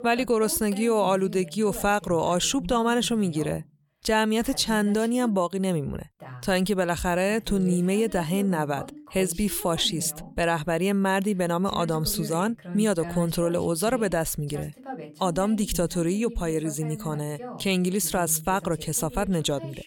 ولی گرسنگی و آلودگی و فقر و آشوب دامنشو میگیره جمعیت چندانی هم باقی نمیمونه تا اینکه بالاخره تو نیمه دهه 90 حزبی فاشیست به رهبری مردی به نام آدام سوزان میاد و کنترل اوزار رو به دست میگیره. آدام دیکتاتوری و پای ریزی میکنه که انگلیس رو از فقر و کسافت نجات میده.